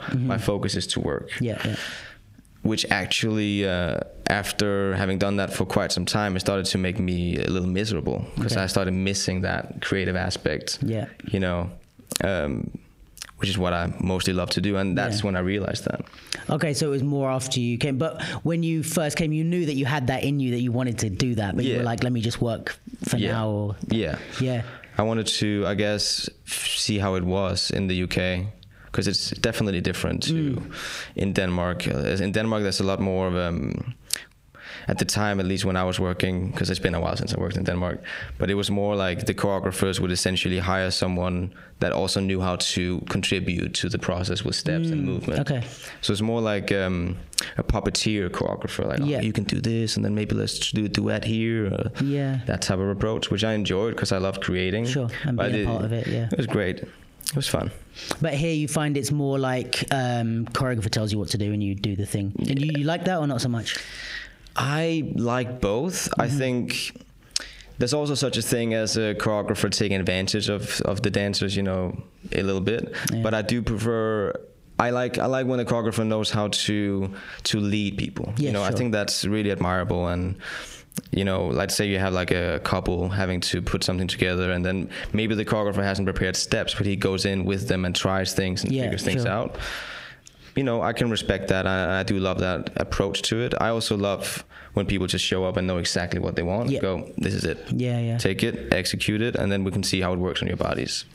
my focus is to work. Yeah. yeah. Which actually, uh, after having done that for quite some time, it started to make me a little miserable because okay. I started missing that creative aspect. Yeah. You know. Um, which is what I mostly love to do. And that's yeah. when I realized that. Okay, so it was more after you came. But when you first came, you knew that you had that in you that you wanted to do that. But yeah. you were like, let me just work for yeah. now. Or yeah. Yeah. I wanted to, I guess, f- see how it was in the UK, because it's definitely different to mm. in Denmark. In Denmark, there's a lot more of, um, at the time, at least when I was working, because it's been a while since I worked in Denmark, but it was more like the choreographers would essentially hire someone. That also knew how to contribute to the process with steps mm. and movement. Okay. So it's more like um, a puppeteer choreographer, like oh, yeah, you can do this, and then maybe let's do a duet here. Or yeah. That type of approach, which I enjoyed because I love creating. Sure, and being a part of it. Yeah. It was great. It was fun. But here you find it's more like um, choreographer tells you what to do and you do the thing. Yeah. And you, you like that or not so much? I like both. Mm-hmm. I think. There's also such a thing as a choreographer taking advantage of of the dancers, you know, a little bit. Yeah. But I do prefer I like I like when a choreographer knows how to to lead people. Yeah, you know, sure. I think that's really admirable and you know, let's say you have like a couple having to put something together and then maybe the choreographer hasn't prepared steps but he goes in with them and tries things and yeah, figures things true. out. You know, I can respect that. I, I do love that approach to it. I also love when people just show up and know exactly what they want yep. and go, This is it. Yeah, yeah. Take it, execute it, and then we can see how it works on your bodies.